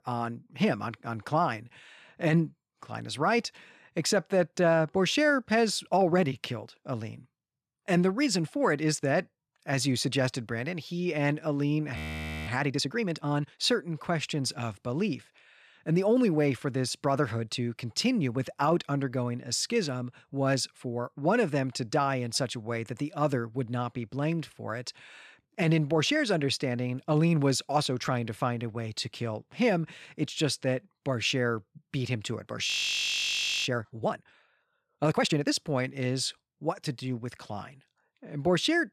on him, on, on Klein. And Klein is right. Except that uh, Borchere has already killed Aline. And the reason for it is that, as you suggested, Brandon, he and Aline had a disagreement on certain questions of belief. And the only way for this brotherhood to continue without undergoing a schism was for one of them to die in such a way that the other would not be blamed for it. And in Borchere's understanding, Aline was also trying to find a way to kill him. It's just that Borchere beat him to it, Borchere won. Well, the question at this point is what to do with klein. and borchier